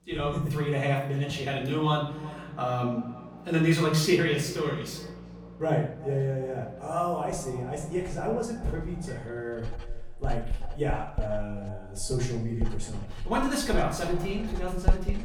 you know, three and a half minutes, she had a new one. Um, and then these are like serious stories. Right. Yeah. Yeah. Yeah. Oh, I see. I see. Yeah. Cause I wasn't privy to her, like, yeah, uh, social media persona. And when did this come out? 17, 2017.